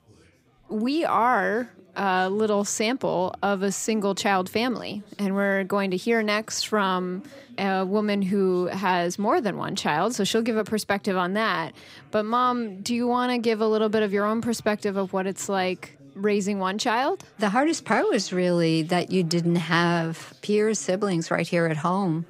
We are a little sample of a single child family, and we're going to hear next from a woman who has more than one child. So she'll give a perspective on that. But, Mom, do you want to give a little bit of your own perspective of what it's like raising one child? The hardest part was really that you didn't have peers, siblings right here at home